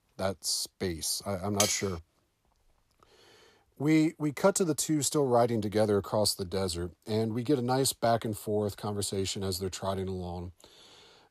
that space I, i'm not sure we we cut to the two still riding together across the desert and we get a nice back and forth conversation as they're trotting along.